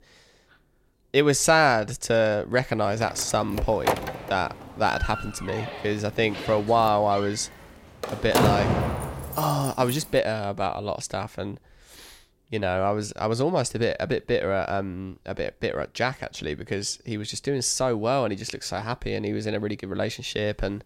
it was sad to recognize at some point that that had happened to me because I think for a while I was a bit like oh I was just bitter about a lot of stuff and you know I was I was almost a bit a bit bitter at, um a bit bitter at Jack actually because he was just doing so well and he just looked so happy and he was in a really good relationship and